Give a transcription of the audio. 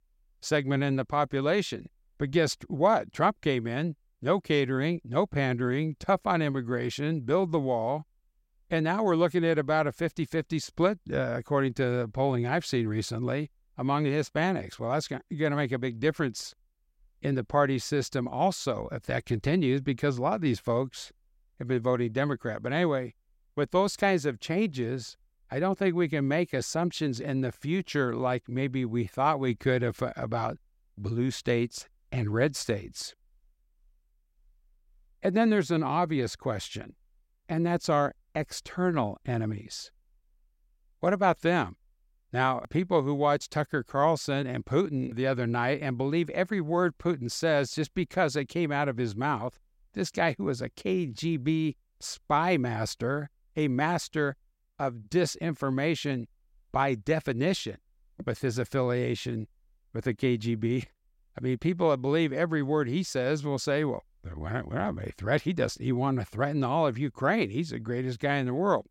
segment in the population but guess what? Trump came in, no catering, no pandering, tough on immigration, build the wall. And now we're looking at about a 50 50 split, uh, according to the polling I've seen recently, among the Hispanics. Well, that's going to make a big difference in the party system, also, if that continues, because a lot of these folks have been voting Democrat. But anyway, with those kinds of changes, I don't think we can make assumptions in the future like maybe we thought we could if, uh, about blue states and red states. And then there's an obvious question, and that's our external enemies. What about them? Now, people who watched Tucker Carlson and Putin the other night and believe every word Putin says just because it came out of his mouth, this guy who was a KGB spy master, a master of disinformation by definition with his affiliation with the KGB, I mean, people that believe every word he says will say, "Well, we're not a threat." He does He wants to threaten all of Ukraine. He's the greatest guy in the world,